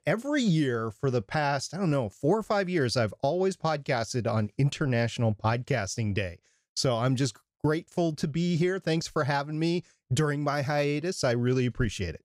every year for the past, I don't know, four or five years, I've always podcasted on International Podcasting Day. So I'm just grateful to be here. Thanks for having me during my hiatus. I really appreciate it.